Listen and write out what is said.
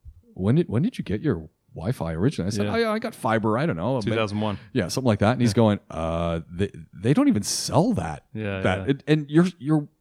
when did when did you get your Wi-Fi originally, I said, yeah. I, I got fiber. I don't know, two thousand one, yeah, something like that. And yeah. he's going, uh, they they don't even sell that. Yeah, that, yeah. It, and you're